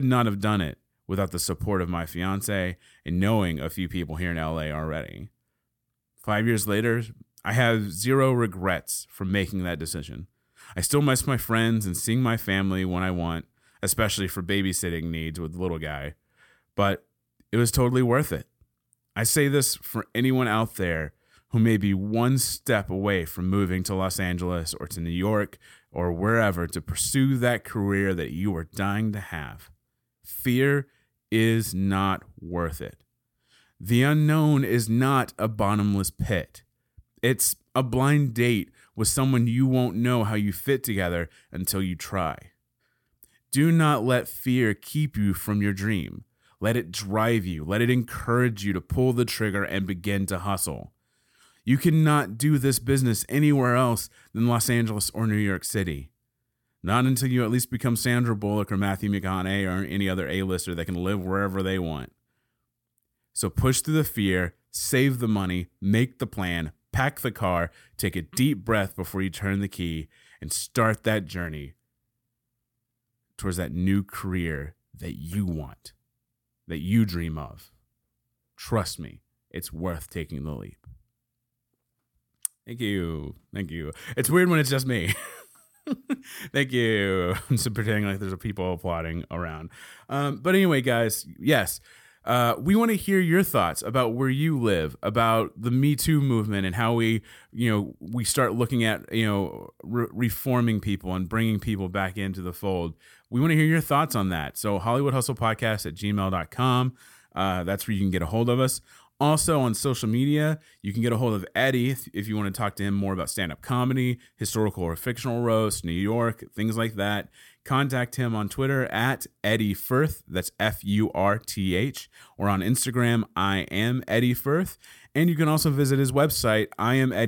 not have done it without the support of my fiance and knowing a few people here in LA already. Five years later, I have zero regrets for making that decision. I still miss my friends and seeing my family when I want, especially for babysitting needs with the little guy, but it was totally worth it. I say this for anyone out there who may be one step away from moving to Los Angeles or to New York or wherever to pursue that career that you are dying to have fear is not worth it. The unknown is not a bottomless pit, it's a blind date with someone you won't know how you fit together until you try. Do not let fear keep you from your dream. Let it drive you. Let it encourage you to pull the trigger and begin to hustle. You cannot do this business anywhere else than Los Angeles or New York City. Not until you at least become Sandra Bullock or Matthew McConaughey or any other A-lister that can live wherever they want. So push through the fear, save the money, make the plan. Pack the car. Take a deep breath before you turn the key and start that journey towards that new career that you want, that you dream of. Trust me, it's worth taking the leap. Thank you, thank you. It's weird when it's just me. thank you. I'm just pretending like there's a people applauding around. Um, but anyway, guys, yes. Uh, we want to hear your thoughts about where you live, about the Me Too movement and how we, you know, we start looking at, you know, re- reforming people and bringing people back into the fold. We want to hear your thoughts on that. So, Hollywood Hustle Podcast at gmail.com. Uh that's where you can get a hold of us. Also on social media, you can get a hold of Eddie if you want to talk to him more about stand-up comedy, historical or fictional roast, New York, things like that. Contact him on Twitter at Eddie Firth, that's F U R T H, or on Instagram, I am Eddie Firth. And you can also visit his website, I am